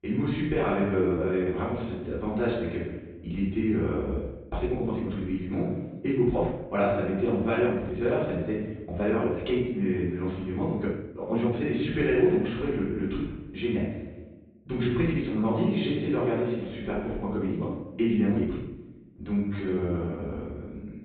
Et le mot super avait, le, avait vraiment cet avantage, c'est que il était euh, parfaitement compréhensible dans tous les pays du monde. Et le mot prof, voilà, ça mettait en valeur mes professeurs, ça mettait en valeur la, la qualité de, mes, de l'enseignement. Donc, euh, j'en faisais des super héros. Donc, je trouvais que le, le truc génial. Donc, je me précipite sur mon ordi, j'essaie de regarder si le superprof.com est libre. Évidemment, il est pris. Donc,